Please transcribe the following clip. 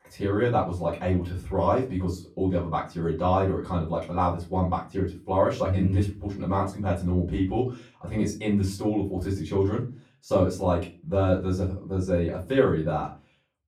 that was like able to thrive because all the other bacteria died or it kind of like allowed this one bacteria to flourish like mm-hmm. in disproportionate amounts compared to normal people i think it's in the stall of autistic children so it's like the, there's a there's a, a theory that